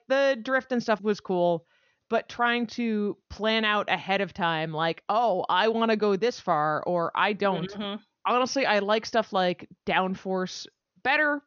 the drift and stuff was cool, but trying to plan out ahead of time, like, oh, I want to go this far or I don't. Mm-hmm. Honestly, I like stuff like Downforce better